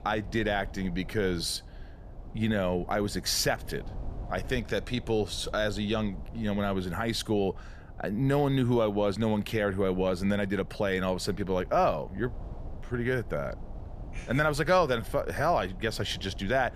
i did acting because you know i was accepted i think that people as a young you know when i was in high school I, no one knew who I was. No one cared who I was. And then I did a play and all of a sudden people were like, Oh, you're pretty good at that. And then I was like, Oh, then f- hell, I guess I should just do that.